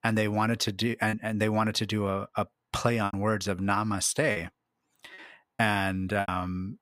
And they wanted to do and and they wanted to do a, a play on words of Namaste, and um,